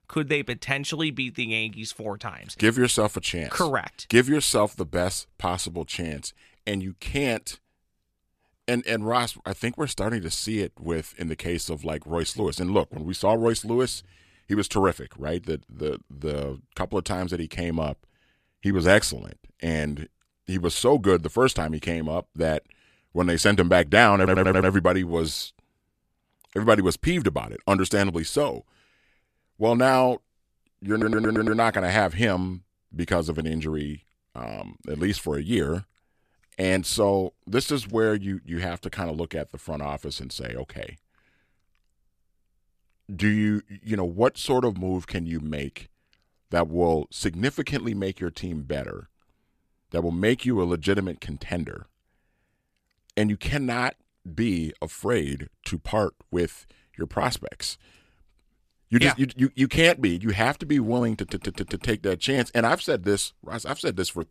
could they potentially beat the Yankees four times give yourself a chance correct give yourself the best possible chance and you can't and and Ross i think we're starting to see it with in the case of like Royce Lewis and look when we saw Royce Lewis he was terrific right the the the couple of times that he came up he was excellent and he was so good the first time he came up that when they sent him back down everybody was everybody was peeved about it understandably so well now you're not gonna have him because of an injury, um, at least for a year. And so this is where you, you have to kind of look at the front office and say, okay, do you, you know, what sort of move can you make that will significantly make your team better, that will make you a legitimate contender? And you cannot be afraid to part with your prospects. You, just, yeah. you you you can't be you have to be willing to take that chance and i've said this Russ, i've said this for